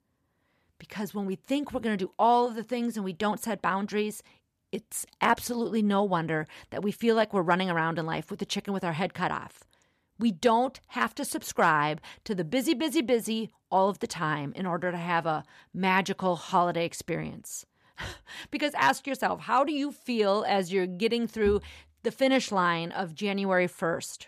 Because when we think we're going to do all of the things and we don't set boundaries, it's absolutely no wonder that we feel like we're running around in life with a chicken with our head cut off. We don't have to subscribe to the busy, busy, busy all of the time in order to have a magical holiday experience. because ask yourself, how do you feel as you're getting through the finish line of January 1st,